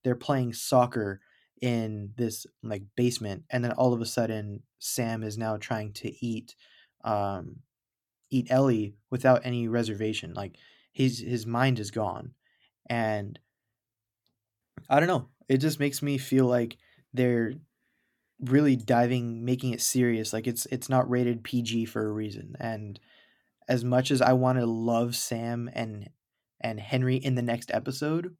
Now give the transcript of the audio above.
they're playing soccer in this like basement and then all of a sudden Sam is now trying to eat um eat Ellie without any reservation like his his mind is gone and i don't know it just makes me feel like they're really diving making it serious like it's it's not rated pg for a reason and as much as i want to love sam and and henry in the next episode